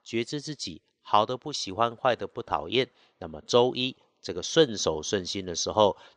觉知自己好的不喜欢，坏的不讨厌。那么周一这个顺手顺心的时候